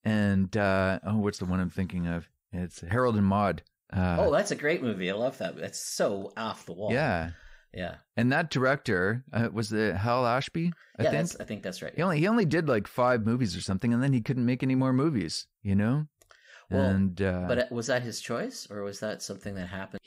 And uh, oh, what's the one I'm thinking of? It's Harold and Maude. Uh, oh, that's a great movie. I love that. That's so off the wall. Yeah, yeah. And that director uh, was it Hal Ashby. I yeah, think? That's, I think that's right. He only he only did like five movies or something, and then he couldn't make any more movies. You know. Well, and uh, but was that his choice or was that something that happened